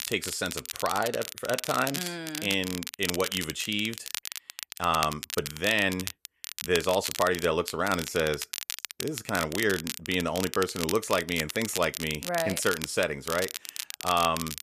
takes a sense of pride at, at times mm. in in what you've achieved, um, but then there's also part of you that looks around and says, "This is kind of weird being the only person who looks like me and thinks like me right. in certain settings." Right. Um,